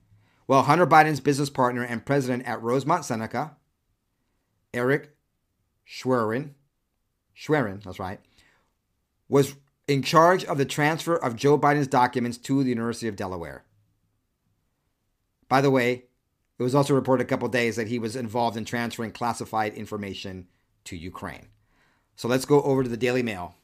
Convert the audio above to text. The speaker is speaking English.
Well, Hunter Biden's business partner and president at Rosemont Seneca, Eric Schwerin, Schwerin, that's right, was in charge of the transfer of Joe Biden's documents to the University of Delaware. By the way, it was also reported a couple of days that he was involved in transferring classified information to Ukraine. So let's go over to the Daily Mail.